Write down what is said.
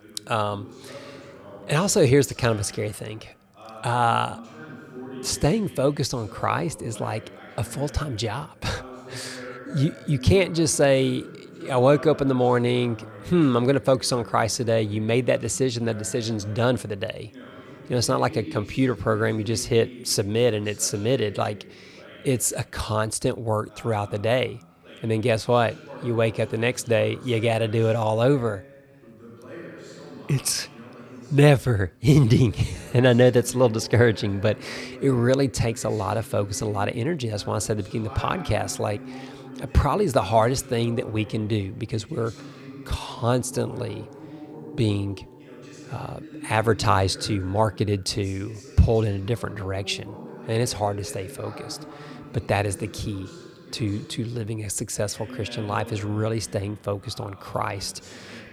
um, and also, here's the kind of a scary thing uh, staying focused on Christ is like a full time job. you, you can't just say, I woke up in the morning, hmm, I'm going to focus on Christ today. You made that decision, that decision's done for the day. You know, it's not like a computer program, you just hit submit and it's submitted. Like, it's a constant work throughout the day. And then guess what? You wake up the next day, you got to do it all over. It's never ending, and I know that's a little discouraging. But it really takes a lot of focus, a lot of energy. That's why I said at the beginning of the podcast, like, it probably is the hardest thing that we can do because we're constantly being uh, advertised to, marketed to, pulled in a different direction, and it's hard to stay focused. But that is the key to to living a successful Christian life is really staying focused on Christ